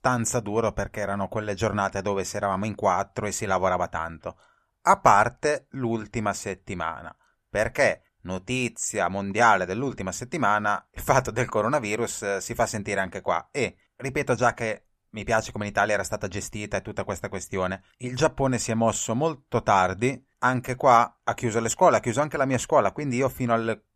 duro perché erano quelle giornate dove se eravamo in quattro e si lavorava tanto a parte l'ultima settimana perché notizia mondiale dell'ultima settimana il fatto del coronavirus si fa sentire anche qua e ripeto già che mi piace come l'italia era stata gestita e tutta questa questione il giappone si è mosso molto tardi anche qua ha chiuso le scuole ha chiuso anche la mia scuola quindi io fino al